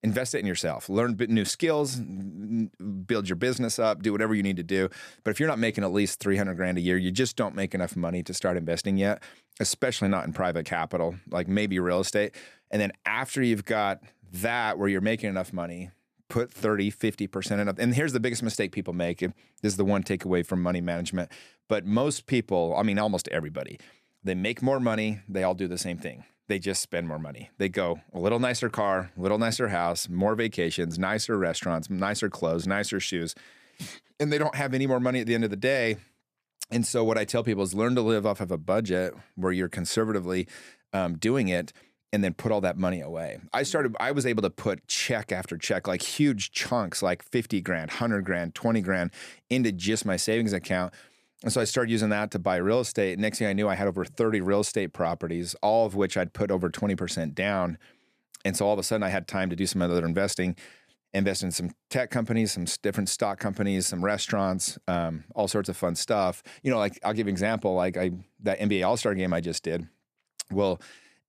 Invest it in yourself. Learn new skills, build your business up, do whatever you need to do. But if you're not making at least 300 grand a year, you just don't make enough money to start investing yet, especially not in private capital, like maybe real estate. And then after you've got that, where you're making enough money, Put 30, 50% in. And here's the biggest mistake people make. This is the one takeaway from money management. But most people, I mean, almost everybody, they make more money. They all do the same thing. They just spend more money. They go a little nicer car, a little nicer house, more vacations, nicer restaurants, nicer clothes, nicer shoes. And they don't have any more money at the end of the day. And so, what I tell people is learn to live off of a budget where you're conservatively um, doing it. And then put all that money away. I started, I was able to put check after check, like huge chunks, like 50 grand, 100 grand, 20 grand into just my savings account. And so I started using that to buy real estate. Next thing I knew, I had over 30 real estate properties, all of which I'd put over 20% down. And so all of a sudden I had time to do some other investing, invest in some tech companies, some different stock companies, some restaurants, um, all sorts of fun stuff. You know, like I'll give an example like I, that NBA All Star game I just did. Well,